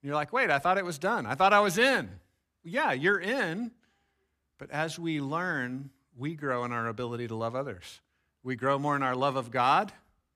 you're like, wait, I thought it was done. I thought I was in. Yeah, you're in. But as we learn, we grow in our ability to love others. We grow more in our love of God.